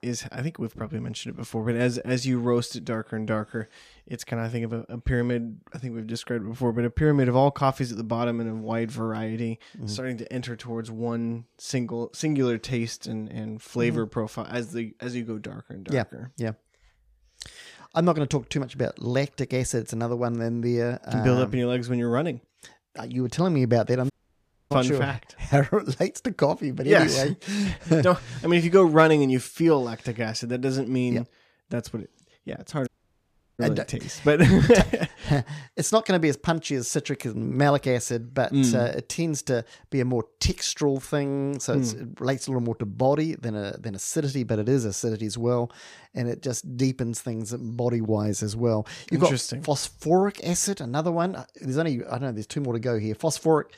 is i think we've probably mentioned it before but as as you roast it darker and darker it's kind of i think of a, a pyramid i think we've described it before but a pyramid of all coffees at the bottom and a wide variety mm. starting to enter towards one single singular taste and and flavor mm. profile as the as you go darker and darker yeah. yeah i'm not going to talk too much about lactic acid it's another one then the uh can build up in your legs when you're running you were telling me about that. I'm not Fun sure fact. how it relates to coffee, but yes. anyway, no, I mean, if you go running and you feel lactic acid, that doesn't mean yeah. that's what it. Yeah, it's harder to like, taste, but it's not going to be as punchy as citric and malic acid. But mm. uh, it tends to be a more textural thing, so mm. it's, it relates a little more to body than a, than acidity. But it is acidity as well, and it just deepens things body wise as well. you phosphoric acid, another one. There's only I don't know. There's two more to go here. Phosphoric.